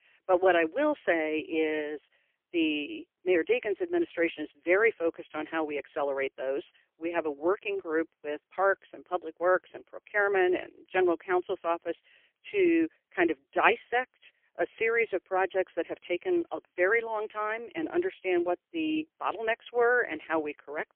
But what I will say is. The Mayor Deacon's administration is very focused on how we accelerate those. We have a working group with Parks and Public Works and Procurement and General Counsel's Office to kind of dissect a series of projects that have taken a very long time and understand what the bottlenecks were and how we